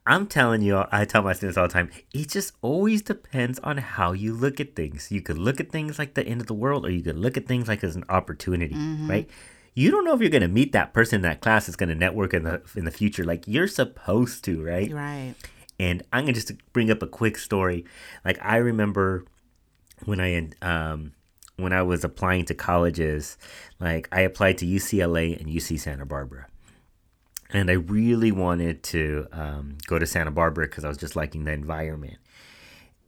I'm telling you I tell my students all the time, it just always depends on how you look at things. You could look at things like the end of the world or you could look at things like as an opportunity. Mm-hmm. Right. You don't know if you're gonna meet that person in that class that's gonna network in the in the future like you're supposed to, right? Right. And I'm gonna just bring up a quick story. Like I remember when I in um when I was applying to colleges, like I applied to UCLA and UC Santa Barbara, and I really wanted to um, go to Santa Barbara because I was just liking the environment,